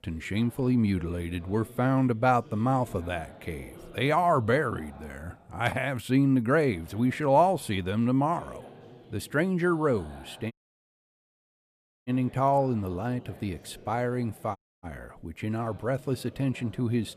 and shamefully mutilated, were found about the mouth of that cave. They are buried there. I have seen the graves. We shall all see them tomorrow the stranger rose standing tall in the light of the expiring fire which in our breathless attention to his